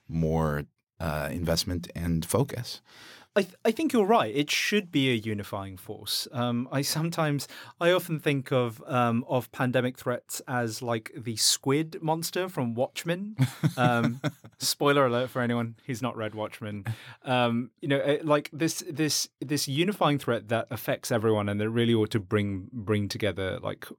more uh, investment and focus? I, th- I think you're right. It should be a unifying force. Um, I sometimes I often think of um, of pandemic threats as like the squid monster from Watchmen. Um, spoiler alert for anyone who's not read Watchmen. Um, you know, like this this this unifying threat that affects everyone and that really ought to bring bring together like